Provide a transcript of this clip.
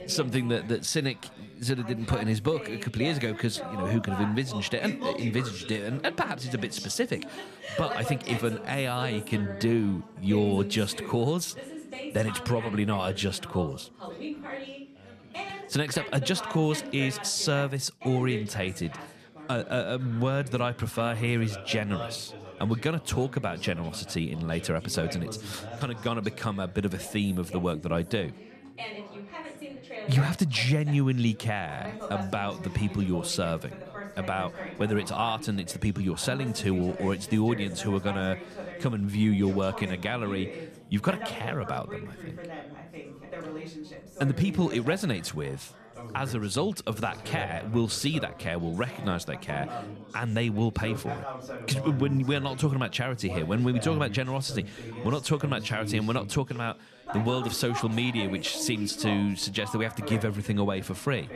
Something that that Cynic sort of didn't put in his book a couple of years ago because you know who could have envisaged it and envisaged it and and perhaps it's a bit specific, but I think if an AI can do your just cause, then it's probably not a just cause. So next up, a just cause is service orientated. A, a, a word that I prefer here is generous, and we're going to talk about generosity in later episodes, and it's kind of going to become a bit of a theme of the work that I do. Have to genuinely care about the people you're serving, about whether it's art and it's the people you're selling to or, or it's the audience who are going to come and view your work in a gallery. You've got to care about them, I think. And the people it resonates with, as a result of that care, will see that care, will recognize that care, and they will pay for it. When we're not talking about charity here. When we talk about generosity, we're not talking about charity and we're not talking about the world of social media, which seems to suggest that we have to give everything away for free.